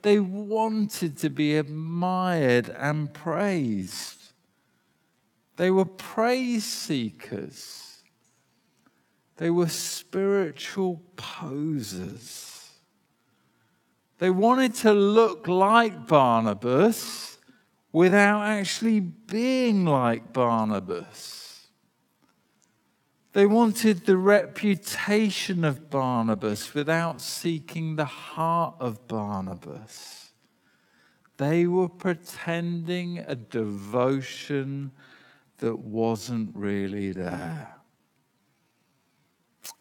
they wanted to be admired and praised. They were praise seekers, they were spiritual posers. They wanted to look like Barnabas. Without actually being like Barnabas, they wanted the reputation of Barnabas without seeking the heart of Barnabas. They were pretending a devotion that wasn't really there.